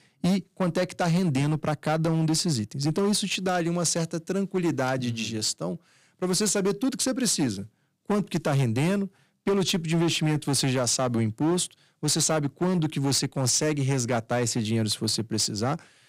e quanto é que está rendendo para cada um desses itens então isso te dá ali uma certa tranquilidade uhum. de gestão para você saber tudo que você precisa quanto que está rendendo pelo tipo de investimento você já sabe o imposto você sabe quando que você consegue resgatar esse dinheiro se você precisar